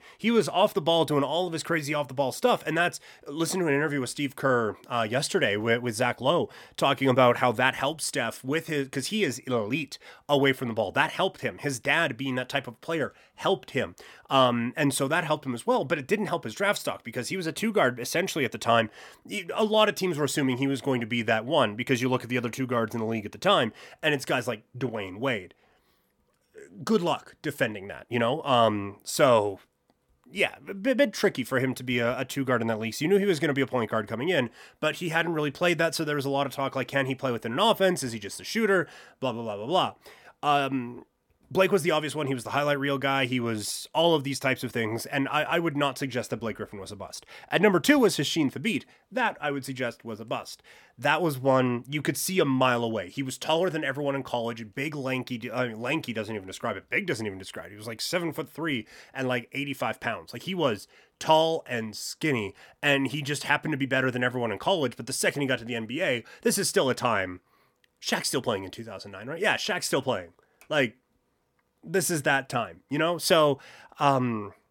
he was off the ball doing all of his crazy off the ball stuff and that's listen to an interview with steve kerr uh, yesterday with, with zach lowe talking about how that helped steph with his because he is elite away from the ball that helped him his dad being that type of player helped him um, and so that helped him as well but it didn't help his draft stock because he was a two guard essentially at the time a lot of teams were assuming he was going to be that one because you look at the other two guards in the league at the time and it's guys like dwayne wade good luck defending that, you know? Um, so yeah, a bit, a bit tricky for him to be a, a two guard in that lease. So you knew he was going to be a point guard coming in, but he hadn't really played that. So there was a lot of talk like, can he play within an offense? Is he just a shooter? Blah, blah, blah, blah, blah. Um, Blake was the obvious one. He was the highlight reel guy. He was all of these types of things. And I, I would not suggest that Blake Griffin was a bust. At number two was the Thabit. That I would suggest was a bust. That was one you could see a mile away. He was taller than everyone in college. Big, lanky. I mean, lanky doesn't even describe it. Big doesn't even describe it. He was like seven foot three and like 85 pounds. Like he was tall and skinny. And he just happened to be better than everyone in college. But the second he got to the NBA, this is still a time. Shaq's still playing in 2009, right? Yeah, Shaq's still playing. Like. This is that time, you know? So um